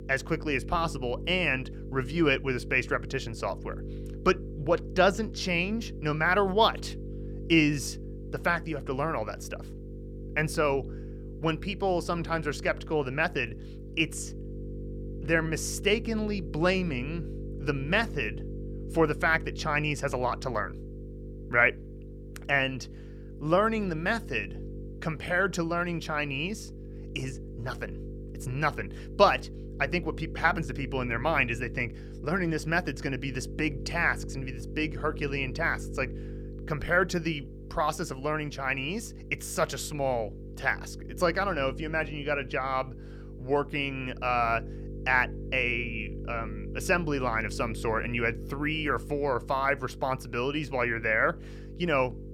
As quickly as possible and review it with a spaced repetition software. But what doesn't change, no matter what, is the fact that you have to learn all that stuff. And so when people sometimes are skeptical of the method, it's they're mistakenly blaming the method for the fact that Chinese has a lot to learn, right? And learning the method compared to learning Chinese is nothing. It's nothing. But i think what pe- happens to people in their mind is they think learning this method is going to be this big task it's going to be this big herculean task it's like compared to the process of learning chinese it's such a small task it's like i don't know if you imagine you got a job working uh, at a um, assembly line of some sort and you had three or four or five responsibilities while you're there you know